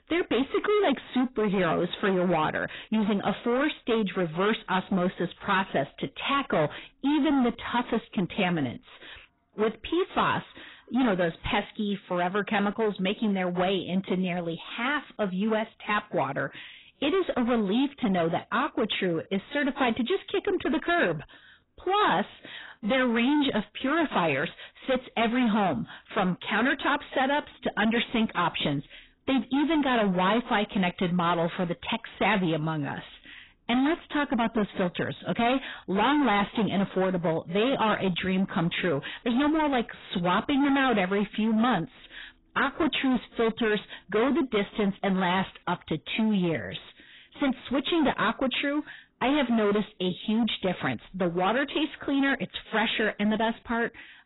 they're basically like superheroes for your water, using a four stage reverse osmosis process to tackle even the toughest contaminants. With PFAS, you know, those pesky forever chemicals making their way into nearly half of US tap water, it is a relief to know that AquaTrue is certified to just kick them to the curb. Plus, their range of purifiers fits every home, from countertop setups to under-sink options. They've even got a Wi-Fi connected model for the tech-savvy among us. And let's talk about those filters, okay? Long-lasting and affordable, they are a dream come true. There's no more like swapping them out every few months. Aqua True's filters go the distance and last up to two years. Since switching to AquaTrue. I have noticed a huge difference. The water tastes cleaner, it's fresher, and the best part,